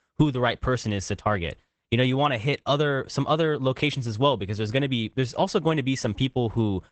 who the right person is to target you, know, you want to hit other, some other locations as well because there's, going to be, there's also going to be some people who